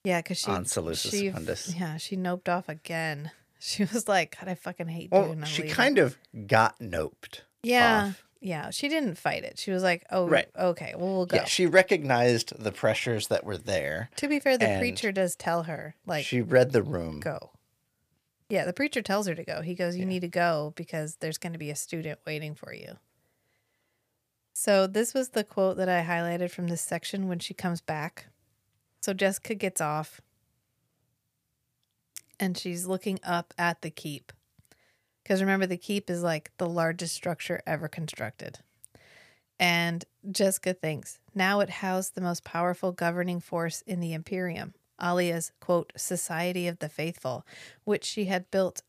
Yeah, because she on Seleucus Fundus. F- yeah, she noped off again. She was like, "God, I fucking hate doing." Well, a she leader. kind of got noped. Yeah, off. yeah. She didn't fight it. She was like, "Oh, right, okay." Well, we'll go. Yeah, she recognized the pressures that were there. To be fair, the preacher does tell her. Like, she read the room. Go. Yeah, the preacher tells her to go. He goes, You yeah. need to go because there's going to be a student waiting for you. So, this was the quote that I highlighted from this section when she comes back. So, Jessica gets off and she's looking up at the keep. Because remember, the keep is like the largest structure ever constructed. And Jessica thinks, Now it housed the most powerful governing force in the Imperium. Alia's quote society of the faithful, which she had built